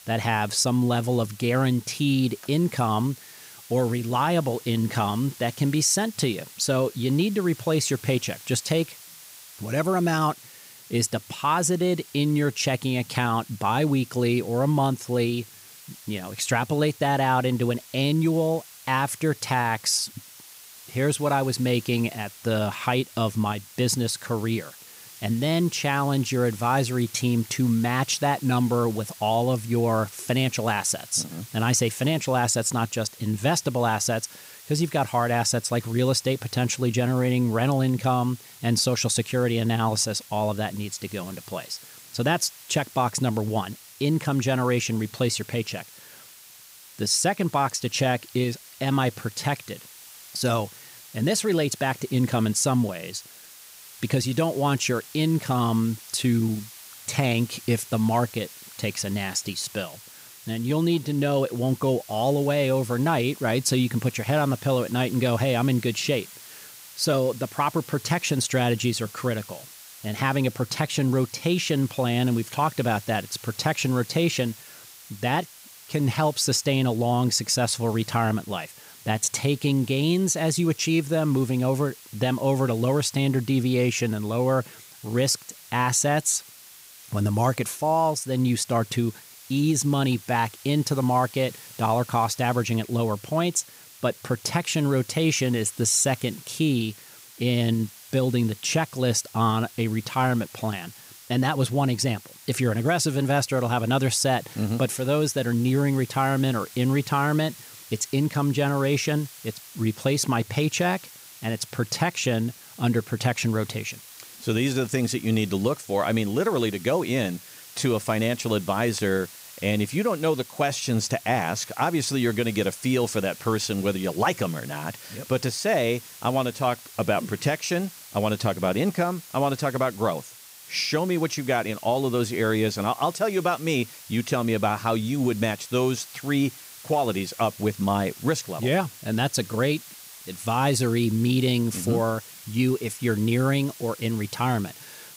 that have some level of guaranteed income or reliable income that can be sent to you so you need to replace your paycheck just take whatever amount is deposited in your checking account bi-weekly or a monthly you know extrapolate that out into an annual after tax here's what i was making at the height of my business career and then challenge your advisory team to match that number with all of your financial assets. Mm-hmm. And I say financial assets, not just investable assets, because you've got hard assets like real estate potentially generating rental income and social security analysis. All of that needs to go into place. So that's checkbox number one income generation, replace your paycheck. The second box to check is am I protected? So, and this relates back to income in some ways because you don't want your income to tank if the market takes a nasty spill and you'll need to know it won't go all the way overnight right so you can put your head on the pillow at night and go hey i'm in good shape so the proper protection strategies are critical and having a protection rotation plan and we've talked about that it's protection rotation that can help sustain a long successful retirement life that's taking gains as you achieve them moving over them over to lower standard deviation and lower risked assets when the market falls then you start to ease money back into the market dollar cost averaging at lower points but protection rotation is the second key in Building the checklist on a retirement plan. And that was one example. If you're an aggressive investor, it'll have another set. Mm-hmm. But for those that are nearing retirement or in retirement, it's income generation, it's replace my paycheck, and it's protection under protection rotation. So, these are the things that you need to look for. I mean, literally, to go in to a financial advisor, and if you don't know the questions to ask, obviously, you're going to get a feel for that person, whether you like them or not. Yep. But to say, I want to talk about protection, I want to talk about income, I want to talk about growth. Show me what you've got in all of those areas, and I'll, I'll tell you about me. You tell me about how you would match those three qualities up with my risk level. Yeah. And that's a great advisory meeting mm-hmm. for you if you're nearing or in retirement